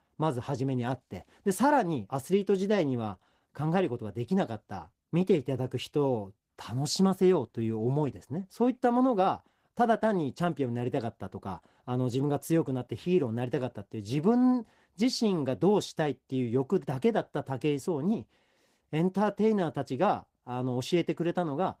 まず初めにあってでさらにアスリート時代には考えることができなかった見ていただく人を楽しませようという思いですね。そういったものがただ単にチャンピオンになりたかったとかあの自分が強くなってヒーローになりたかったっていう自分自身がどうしたいっていう欲だけだった武井壮にエンターテイナーたちがあの教えてくれたのが